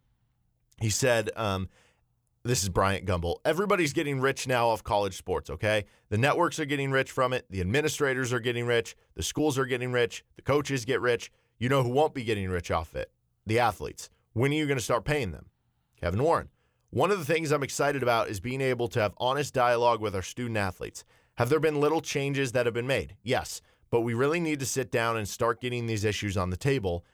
He said. Um, this is Bryant Gumbel. Everybody's getting rich now off college sports, okay? The networks are getting rich from it, the administrators are getting rich, the schools are getting rich, the coaches get rich. You know who won't be getting rich off it? The athletes. When are you going to start paying them? Kevin Warren. One of the things I'm excited about is being able to have honest dialogue with our student athletes. Have there been little changes that have been made? Yes, but we really need to sit down and start getting these issues on the table